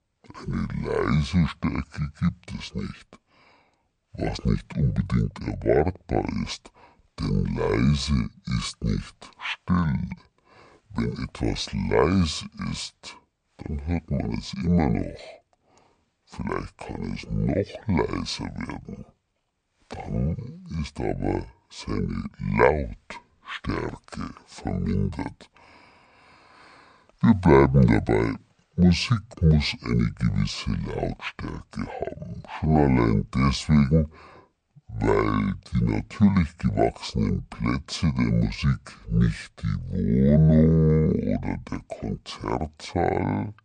Eine leise Stärke gibt es nicht, was nicht unbedingt erwartbar ist, denn leise ist nicht still. Wenn etwas leis ist, dann hört man es immer noch. Vielleicht kann es noch leiser werden. Dann ist aber seine Lautstärke vermindert. Wir bleiben dabei, Musik muss eine gewisse Lautstärke haben. Schon allein deswegen, weil die natürlich gewachsenen Plätze der Musik nicht die Wohnung oder der Konzertsaal,